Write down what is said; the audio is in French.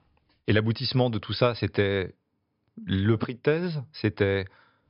Et l'aboutissement de tout ça, c'était le prix de thèse, c'était